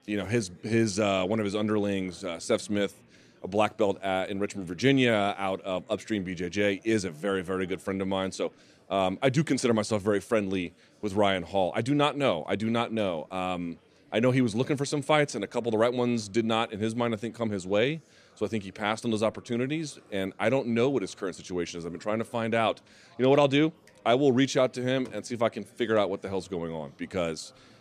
you know his his uh, one of his underlings, uh, Seth Smith, a black belt at, in Richmond, Virginia, out of Upstream BJJ, is a very very good friend of mine. So um, I do consider myself very friendly with Ryan Hall. I do not know. I do not know. Um, I know he was looking for some fights, and a couple of the right ones did not, in his mind, I think, come his way. So I think he passed on those opportunities. And I don't know what his current situation is. I've been trying to find out. You know what I'll do? I will reach out to him and see if I can figure out what the hell's going on. Because